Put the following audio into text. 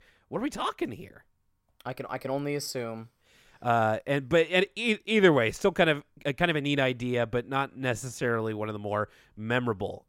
what are we talking here? I can I can only assume uh, and, but and e- either way, still kind of a, uh, kind of a neat idea, but not necessarily one of the more memorable.